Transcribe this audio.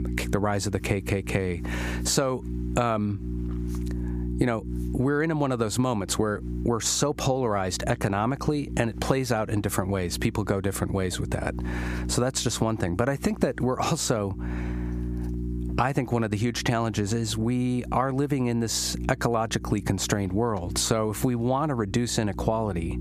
the rise of the KKK. So, um, you know, we're in one of those moments where we're so polarized economically and it plays out in different ways. People go different ways with that. So that's just one thing. But I think that we're also, I think one of the huge challenges is we are living in this ecologically constrained world. So if we want to reduce inequality,